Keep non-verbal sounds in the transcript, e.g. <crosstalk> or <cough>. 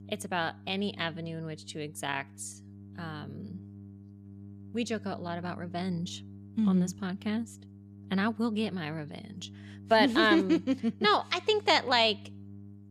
it's about any avenue in which to exact um, we joke a lot about revenge mm-hmm. on this podcast and i will get my revenge but um <laughs> no i think that like